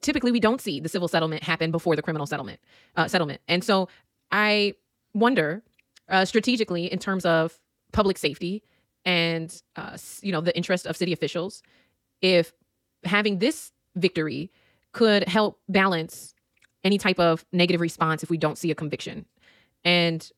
typically we don't see the civil settlement happen before the criminal settlement uh, settlement. And so, I wonder. Uh, strategically in terms of public safety and uh, you know the interest of city officials if having this victory could help balance any type of negative response if we don't see a conviction and